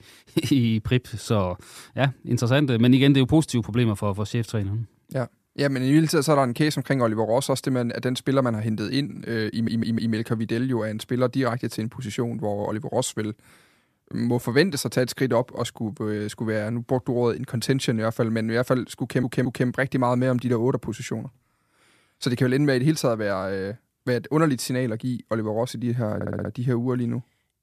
i prip Så ja, interessant Men igen, det er jo positive problemer for, for cheftræneren ja. ja, men i hvert fald så er der en case omkring Oliver Ross Også det at den spiller man har hentet ind øh, I Melka Videl jo er en spiller direkte til en position Hvor Oliver Ross vil Må forvente sig at tage et skridt op Og skulle, øh, skulle være, nu brugte du ordet En contention i hvert fald, men i hvert fald skulle kæmpe rigtig meget med Om de der otte positioner så det kan vel ende med i det hele taget være, øh, være et underligt signal at give Oliver og Ross i de her, de her uger lige nu.